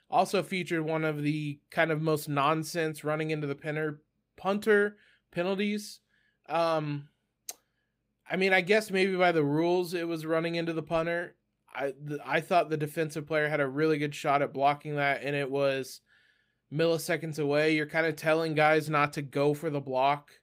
also featured one of the kind of most nonsense running into the pinner, punter penalties. Um, I mean, I guess maybe by the rules it was running into the punter. I I thought the defensive player had a really good shot at blocking that, and it was milliseconds away. You're kind of telling guys not to go for the block.